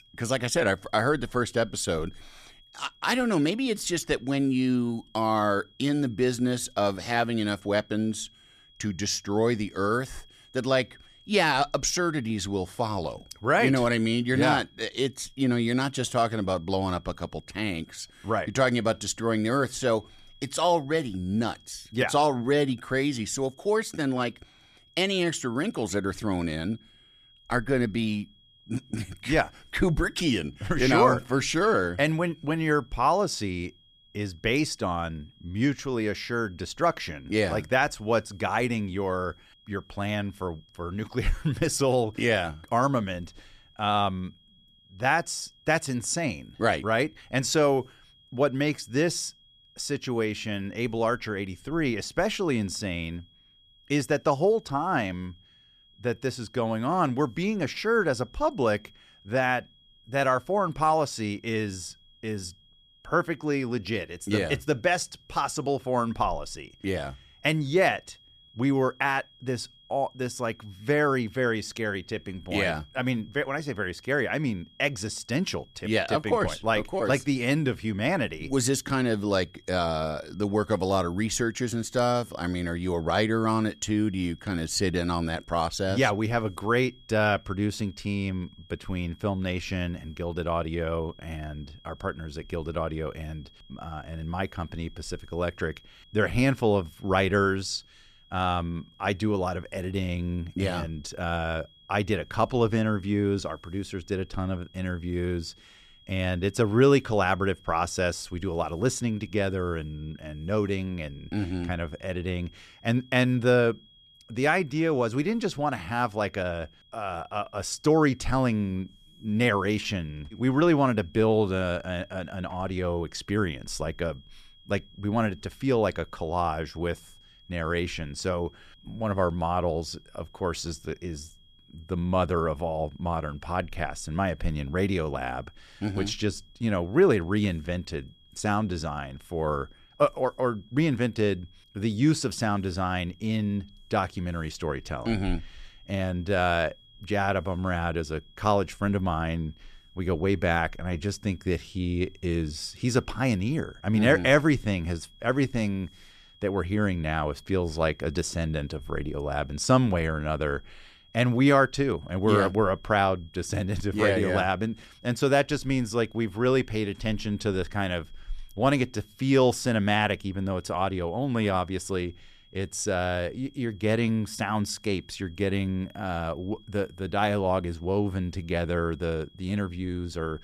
like i said I, I heard the first episode I, I don't know maybe it's just that when you are in the business of having enough weapons to destroy the earth that like yeah, absurdities will follow. Right, you know what I mean. You're yeah. not. It's you know. You're not just talking about blowing up a couple tanks. Right. You're talking about destroying the earth. So it's already nuts. Yeah. It's already crazy. So of course, then like any extra wrinkles that are thrown in are going to be yeah Kubrickian for you sure. Know? For sure. And when when your policy is based on mutually assured destruction yeah like that's what's guiding your your plan for for nuclear missile yeah. armament um that's that's insane right right and so what makes this situation able archer 83 especially insane is that the whole time that this is going on we're being assured as a public that that our foreign policy is is perfectly legit it's the, yeah. it's the best possible foreign policy yeah and yet we were at this all, this like very, very scary tipping point. Yeah. I mean, very, when I say very scary, I mean existential tip, yeah, tipping of course, point. Like, of course. Like the end of humanity. Was this kind of like uh, the work of a lot of researchers and stuff? I mean, are you a writer on it too? Do you kind of sit in on that process? Yeah, we have a great uh, producing team between Film Nation and Gilded Audio and our partners at Gilded Audio and, uh, and in my company, Pacific Electric. They're a handful of writers. Um, I do a lot of editing, yeah. and uh, I did a couple of interviews. Our producers did a ton of interviews, and it's a really collaborative process. We do a lot of listening together, and and noting, and mm-hmm. kind of editing. and And the the idea was we didn't just want to have like a, a a storytelling narration. We really wanted to build a, a an audio experience, like a like we wanted it to feel like a collage with. Narration. So, one of our models, of course, is the is the mother of all modern podcasts, in my opinion, Radio Lab, mm-hmm. which just you know really reinvented sound design for uh, or, or reinvented the use of sound design in documentary storytelling. Mm-hmm. And uh, Jad Abumrad is a college friend of mine. We go way back, and I just think that he is he's a pioneer. I mean, mm-hmm. er- everything has everything that we're hearing now feels like a descendant of Radio Lab in some way or another and we are too and we're yeah. a, we're a proud descendant of yeah, Radio Lab yeah. and and so that just means like we've really paid attention to this kind of wanting it to feel cinematic even though it's audio only obviously it's uh, you're getting soundscapes you're getting uh, w- the the dialogue is woven together the the interviews are